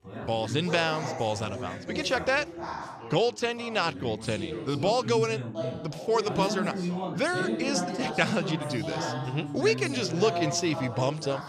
balls inbounds balls out of bounds we can check that goaltending not goaltending the ball going in the before the buzzer or not there is the technology to do this mm-hmm. we can just look and see if he bumped him